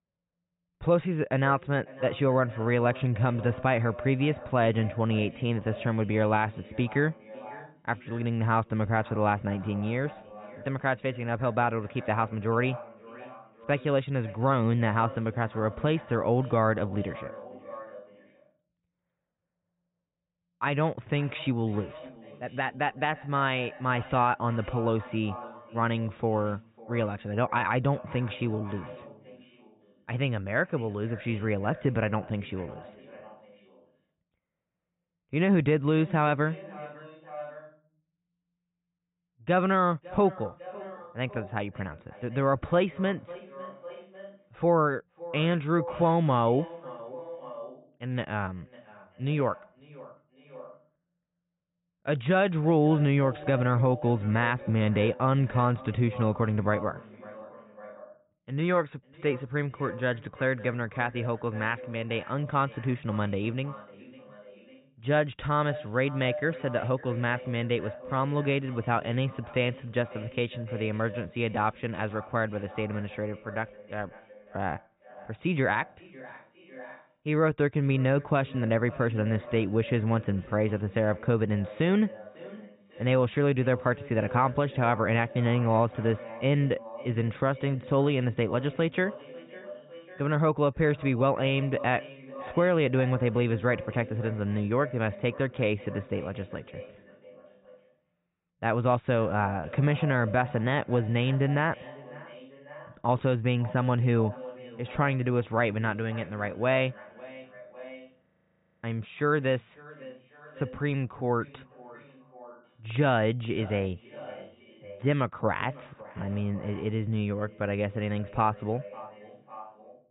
Pelosi's announcement that she will run for reelection comes despite her previous pledge in twenty eighteen that this term would be her last as speaker after leading the House Democrats for the last nineteen years. With Democrats facing an uphill battle to keep the House majority. Speculation has grown that House Democrats will replace their old guard of leadership. I don't think she will lose. That that, that that's my my thought on the Pelosi running for re election. I don't I, I don't think she will lose. I think America will lose if she's reelected, but I don't think she will lose. You know who did lose, however? Governor Hochul. I think that's how you pronounce it. The, the replacement for Andrew Cuomo in um, New York. A judge rules New York's Governor Hochul's mask mandate unconstitutional, according to Breitbart. A New York State Supreme Court judge declared Governor Kathy Hochul's mask mandate unconstitutional Monday evening. Judge Thomas Raidmaker said that Hochul's mask mandate was promulgated without any substantive justification for the emergency adoption as required by the State Administrative Produc- uh, uh, Procedure Act. He wrote, there can be no question that every person in this state wishes once and praise that this era of COVID ends soon, and they will surely do their part to see that accomplished. However, enacting any laws to this end is entrusting solely in the state legislature, Governor Hochul appears to be well aimed at squarely at doing what they believe is right to protect the citizens of New York. They must take their case to the state legislature. That was also uh, Commissioner Bassinet was named in that, also as being someone who is trying to do what's right but not doing it in the right way, I'm sure this Supreme Court judge is a. Democrat. I mean, it, it is New York, but I guess anything's possible.